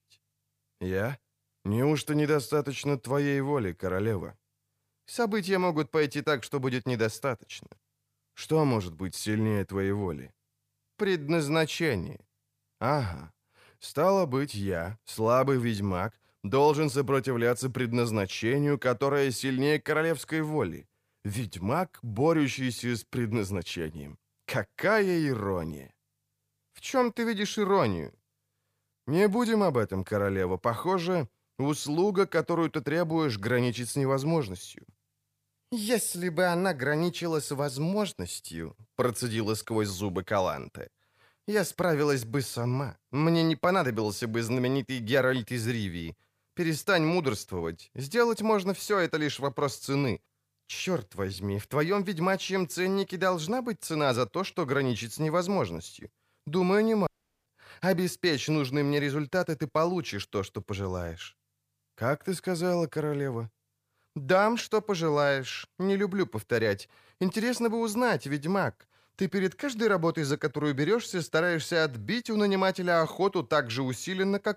«Я? Неужто недостаточно твоей воли, королева?» «События могут пойти так, что будет недостаточно». «Что может быть сильнее твоей воли?» «Предназначение». «Ага. Стало быть, я, слабый ведьмак, должен сопротивляться предназначению, которое сильнее королевской воли. Ведьмак, борющийся с предназначением». Какая ирония! В чем ты видишь иронию? Не будем об этом, королева. Похоже, услуга, которую ты требуешь, граничит с невозможностью. «Если бы она граничила с возможностью», — процедила сквозь зубы Каланте, — «я справилась бы сама. Мне не понадобился бы знаменитый Геральт из Ривии. Перестань мудрствовать. Сделать можно все, это лишь вопрос цены. «Черт возьми, в твоем ведьмачьем ценнике должна быть цена за то, что граничит с невозможностью. Думаю, немалая. Обеспечь нужные мне результаты, ты получишь то, что пожелаешь». «Как ты сказала, королева?» «Дам, что пожелаешь. Не люблю повторять. Интересно бы узнать, ведьмак. Ты перед каждой работой, за которую берешься, стараешься отбить у нанимателя охоту так же усиленно,